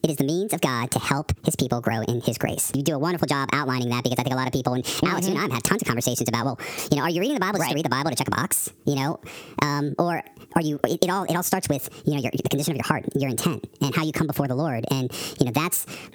it is the means of God to help His people grow in His grace. You do a wonderful job outlining that because I think a lot of people and mm-hmm. Alex you and I have had tons of conversations about. Well, you know, are you reading the Bible right. just to read the Bible to check a box? You know, um, or are you? It, it all it all starts with you know your the condition of your heart, your intent, and how you come before the Lord. And you know that's